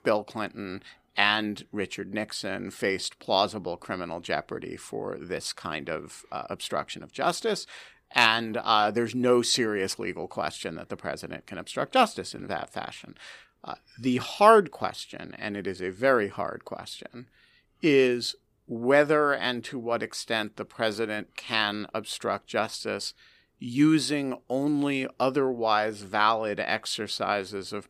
Bill Clinton. And Richard Nixon faced plausible criminal jeopardy for this kind of uh, obstruction of justice. And uh, there's no serious legal question that the president can obstruct justice in that fashion. Uh, the hard question, and it is a very hard question, is whether and to what extent the president can obstruct justice Using only otherwise valid exercises of